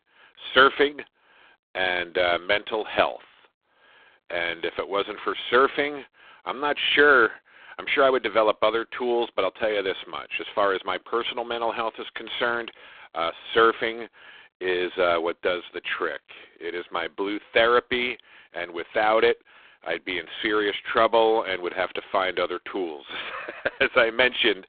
surfing and uh, mental health. And if it wasn't for surfing, I'm not sure, I'm sure I would develop other tools, but I'll tell you this much as far as my personal mental health is concerned, uh, surfing. Is uh, what does the trick. It is my blue therapy, and without it, I'd be in serious trouble and would have to find other tools. As I mentioned,